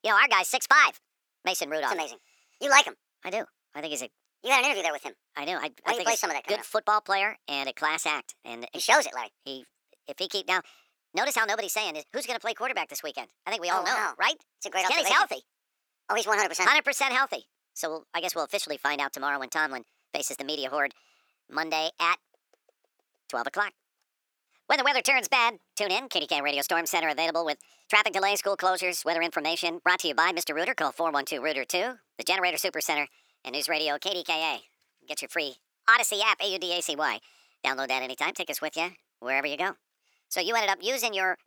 you know, our guy's six five. Mason Rudolph. It's amazing. You like him? I do. I think he's a. You had an interview there with him. I do. I. Why I do think you play he's some of that Good up? football player and a class act, and he ex- shows it, Larry. He, if he keep now, notice how nobody's saying is who's going to play quarterback this weekend. I think we all oh, know, wow. right? It's a great opportunity. Kenny's healthy. Oh, he's 100%. 100% healthy. So we'll, I guess we'll officially find out tomorrow when Tomlin faces the media horde Monday at 12 o'clock. When the weather turns bad, tune in. KDK Radio Storm Center available with traffic delays, school closures, weather information. Brought to you by Mr. Ruder. Call 412 Ruder 2, the Generator Super Center. And news radio KDKA. Get your free Odyssey app. A U D A C Y. Download that anytime. Take us with you wherever you go. So you ended up using your